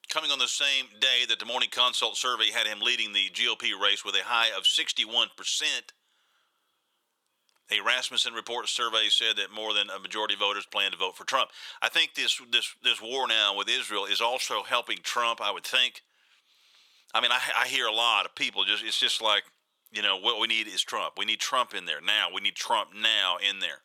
Coming on the same day that the Morning Consult survey had him leading the GOP race with a high of sixty-one percent. A Rasmussen report survey said that more than a majority of voters plan to vote for Trump. I think this this this war now with Israel is also helping Trump, I would think. I mean, I I hear a lot of people just it's just like, you know, what we need is Trump. We need Trump in there now. We need Trump now in there.